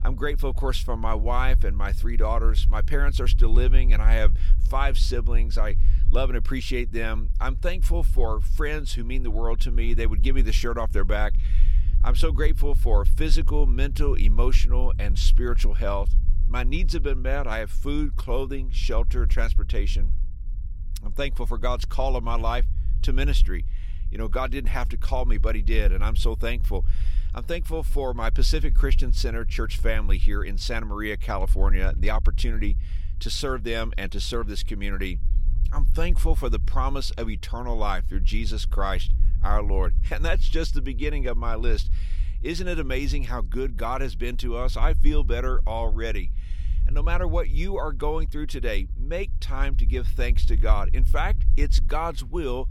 I'm grateful, of course, for my wife and my three daughters. My parents are still living and I have five siblings. I love and appreciate them. I'm thankful for friends who mean the world to me. They would give me the shirt off their back. I'm so grateful for physical, mental, emotional, and spiritual health. My needs have been met. I have food, clothing, shelter, and transportation. I'm thankful for God's call on my life to ministry. You know, God didn't have to call me, but he did, and I'm so thankful. I'm thankful for my Pacific Christian Center church family here in Santa Maria, California, and the opportunity to serve them and to serve this community. I'm thankful for the promise of eternal life through Jesus Christ, our Lord. And that's just the beginning of my list. Isn't it amazing how good God has been to us? I feel better already. And no matter what you are going through today, make time to give thanks to God. In fact, it's God's will